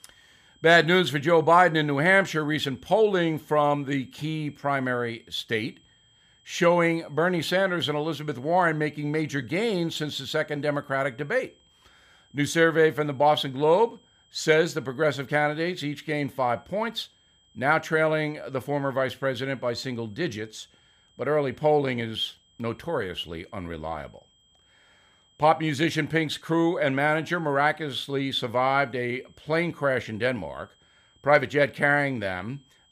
Bad news for Joe Biden in New Hampshire. Recent polling from the key primary state showing Bernie Sanders and Elizabeth Warren making major gains since the second Democratic debate. New survey from the Boston Globe says the progressive candidates each gained five points. Now trailing the former vice president by single digits, but early polling is notoriously unreliable. Pop musician Pink's crew and manager miraculously survived a plane crash in Denmark. Private jet carrying them